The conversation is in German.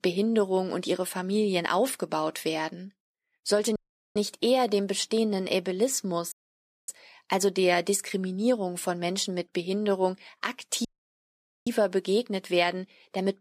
Behinderung und ihre Familien aufgebaut werden? Sollte nicht eher dem bestehenden Ableismus, also der Diskriminierung von Menschen mit Behinderung, aktiver begegnet werden, damit